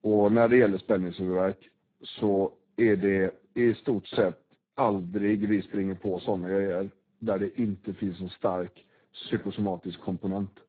Och när det gäller spänningshuvudvärk så är det i stort sett Aldrig vi springer på sådana grejer där det inte finns en stark psykosomatisk komponent.